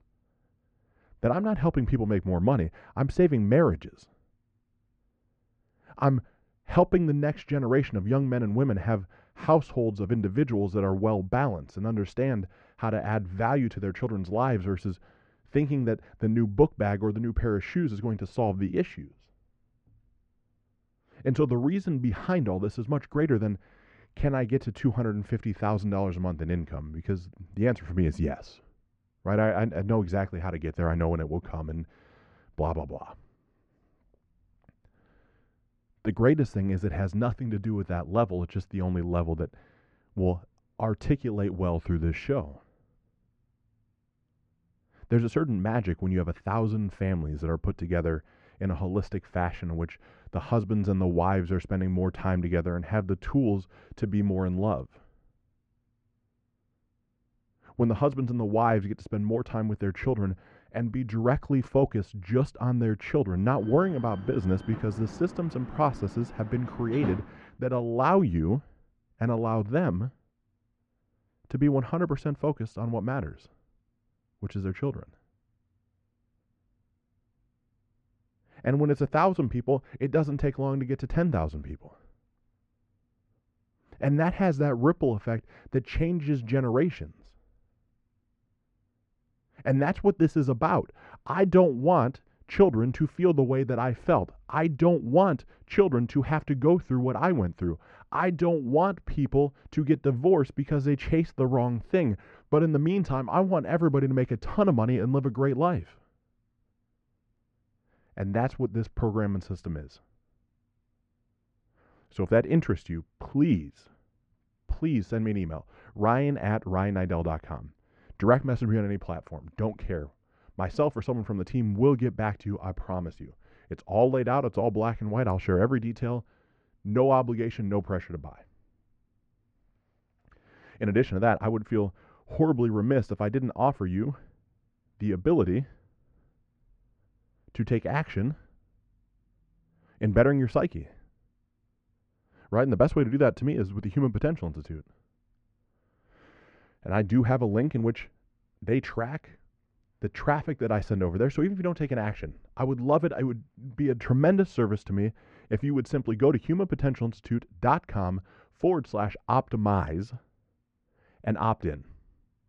that i'm not helping people make more money i'm saving marriages i'm helping the next generation of young men and women have households of individuals that are well balanced and understand how to add value to their children's lives versus thinking that the new book bag or the new pair of shoes is going to solve the issues and so, the reason behind all this is much greater than can I get to $250,000 a month in income? Because the answer for me is yes. Right? I, I know exactly how to get there, I know when it will come, and blah, blah, blah. The greatest thing is it has nothing to do with that level. It's just the only level that will articulate well through this show. There's a certain magic when you have a thousand families that are put together in a holistic fashion, in which the husbands and the wives are spending more time together and have the tools to be more in love. When the husbands and the wives get to spend more time with their children and be directly focused just on their children, not worrying about business because the systems and processes have been created that allow you and allow them to be 100% focused on what matters. Which is their children. And when it's a thousand people, it doesn't take long to get to 10,000 people. And that has that ripple effect that changes generations. And that's what this is about. I don't want children to feel the way that i felt i don't want children to have to go through what i went through i don't want people to get divorced because they chased the wrong thing but in the meantime i want everybody to make a ton of money and live a great life and that's what this programming system is so if that interests you please please send me an email ryan at ryanideal.com direct message me on any platform don't care Myself or someone from the team will get back to you, I promise you. It's all laid out, it's all black and white. I'll share every detail. No obligation, no pressure to buy. In addition to that, I would feel horribly remiss if I didn't offer you the ability to take action in bettering your psyche. Right? And the best way to do that to me is with the Human Potential Institute. And I do have a link in which they track the traffic that i send over there so even if you don't take an action i would love it i would be a tremendous service to me if you would simply go to humanpotentialinstitute.com forward slash optimize and opt-in